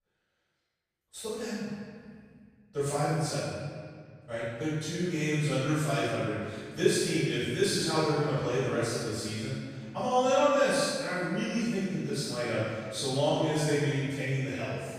Slow down. They're five and seven, right? They're two games under five hundred. This team, if this is how they're going to play the rest of the season, I'm all in on this, and I really think that this lineup, so long as they maintain the health.